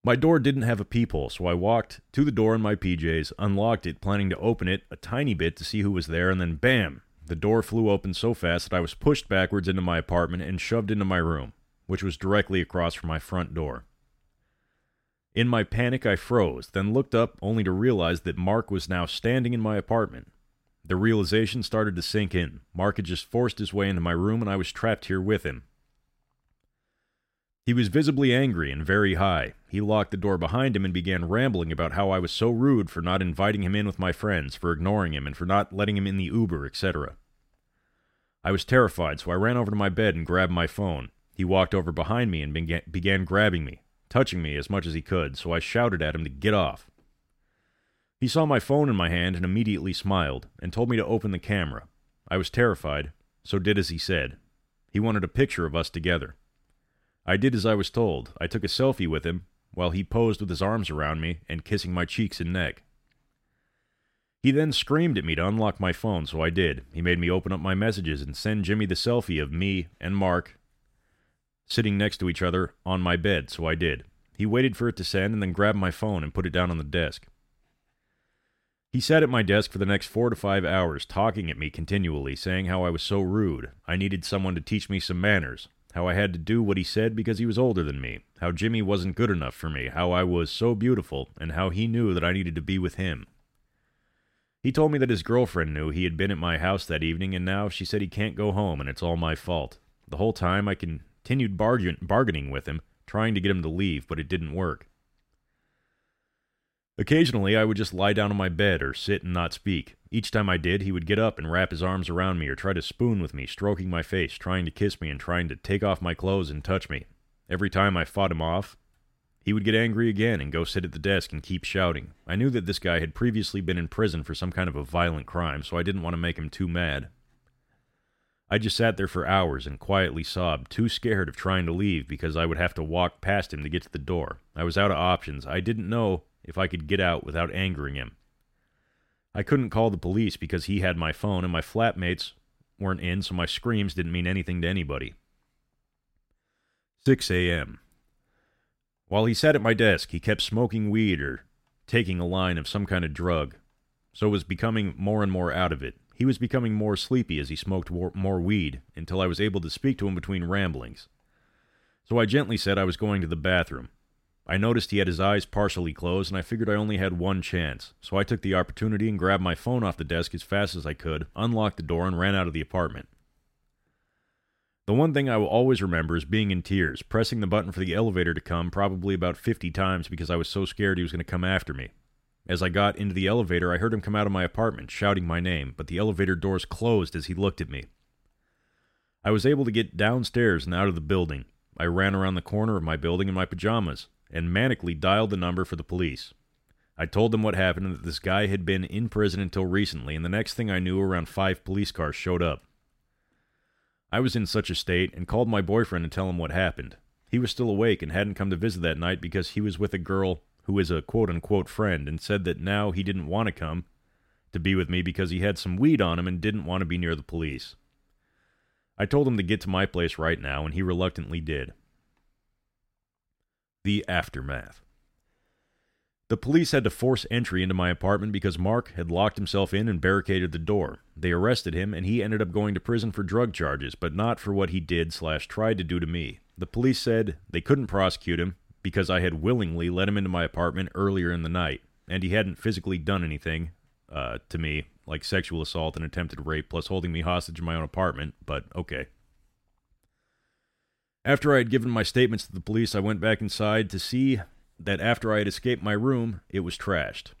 My door didn't have a peephole so I walked to the door in my PJs, unlocked it, planning to open it a tiny bit to see who was there and then bam, the door flew open so fast that I was pushed backwards into my apartment and shoved into my room, which was directly across from my front door. In my panic, I froze, then looked up only to realize that Mark was now standing in my apartment. The realization started to sink in. Mark had just forced his way into my room and I was trapped here with him. He was visibly angry and very high. He locked the door behind him and began rambling about how I was so rude for not inviting him in with my friends, for ignoring him, and for not letting him in the Uber, etc. I was terrified, so I ran over to my bed and grabbed my phone. He walked over behind me and bega- began grabbing me. Touching me as much as he could, so I shouted at him to get off. He saw my phone in my hand and immediately smiled and told me to open the camera. I was terrified, so did as he said. He wanted a picture of us together. I did as I was told. I took a selfie with him while he posed with his arms around me and kissing my cheeks and neck. He then screamed at me to unlock my phone, so I did. He made me open up my messages and send Jimmy the selfie of me and Mark. Sitting next to each other on my bed, so I did. He waited for it to send and then grabbed my phone and put it down on the desk. He sat at my desk for the next four to five hours, talking at me continually, saying how I was so rude, I needed someone to teach me some manners, how I had to do what he said because he was older than me, how Jimmy wasn't good enough for me, how I was so beautiful, and how he knew that I needed to be with him. He told me that his girlfriend knew he had been at my house that evening and now she said he can't go home and it's all my fault. The whole time I can. Continued bar- bargaining with him, trying to get him to leave, but it didn't work. Occasionally, I would just lie down on my bed or sit and not speak. Each time I did, he would get up and wrap his arms around me or try to spoon with me, stroking my face, trying to kiss me, and trying to take off my clothes and touch me. Every time I fought him off, he would get angry again and go sit at the desk and keep shouting. I knew that this guy had previously been in prison for some kind of a violent crime, so I didn't want to make him too mad. I just sat there for hours and quietly sobbed, too scared of trying to leave because I would have to walk past him to get to the door. I was out of options. I didn't know if I could get out without angering him. I couldn't call the police because he had my phone and my flatmates weren't in, so my screams didn't mean anything to anybody. 6 a.m. While he sat at my desk, he kept smoking weed or taking a line of some kind of drug, so was becoming more and more out of it. He was becoming more sleepy as he smoked more weed until I was able to speak to him between ramblings. So I gently said I was going to the bathroom. I noticed he had his eyes partially closed and I figured I only had one chance, so I took the opportunity and grabbed my phone off the desk as fast as I could, unlocked the door, and ran out of the apartment. The one thing I will always remember is being in tears, pressing the button for the elevator to come probably about fifty times because I was so scared he was going to come after me. As I got into the elevator, I heard him come out of my apartment shouting my name, but the elevator doors closed as he looked at me. I was able to get downstairs and out of the building. I ran around the corner of my building in my pajamas and manically dialed the number for the police. I told them what happened and that this guy had been in prison until recently, and the next thing I knew, around five police cars showed up. I was in such a state and called my boyfriend to tell him what happened. He was still awake and hadn't come to visit that night because he was with a girl. Who is a quote unquote friend and said that now he didn't want to come to be with me because he had some weed on him and didn't want to be near the police. I told him to get to my place right now, and he reluctantly did. The aftermath: the police had to force entry into my apartment because Mark had locked himself in and barricaded the door. They arrested him, and he ended up going to prison for drug charges, but not for what he did slash tried to do to me. The police said they couldn't prosecute him. Because I had willingly let him into my apartment earlier in the night, and he hadn't physically done anything uh, to me, like sexual assault and attempted rape, plus holding me hostage in my own apartment, but okay. After I had given my statements to the police, I went back inside to see that after I had escaped my room, it was trashed.